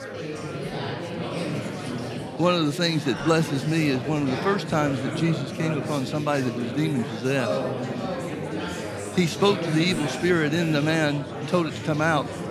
One of the things that blesses me is one of the first times that Jesus came upon somebody that was demon possessed. He spoke to the evil spirit in the man and told it to come out,